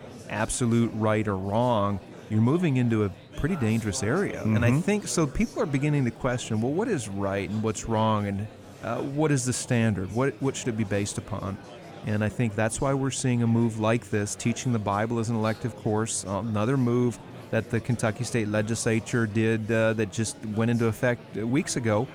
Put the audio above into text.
absolute right or wrong, you're moving into a pretty dangerous area. Mm-hmm. And I think so. People are beginning to question. Well, what is right and what's wrong? And uh, what is the standard? What what should it be based upon? And I think that's why we're seeing a move like this teaching the Bible as an elective course. Uh, another move that the Kentucky State Legislature did uh, that just went into effect weeks ago